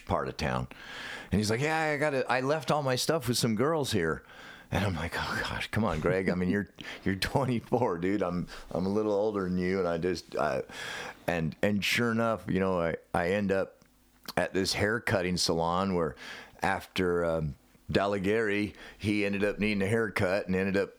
part of town." And he's like, yeah, I got I left all my stuff with some girls here, and I'm like, oh gosh, come on, Greg. I mean, you're you're 24, dude. I'm I'm a little older than you, and I just, I, and and sure enough, you know, I, I end up at this hair cutting salon where after um, Daligheri he ended up needing a haircut and ended up,